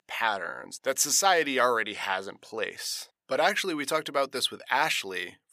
patterns that society already has in place. But actually, we talked about this with Ashley